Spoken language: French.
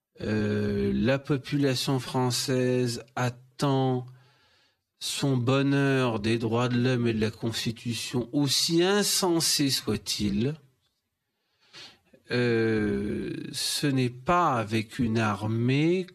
la population française attend... Son bonheur, des droits de l'homme et de la Constitution, aussi insensé soit-il, euh, ce n'est pas avec une armée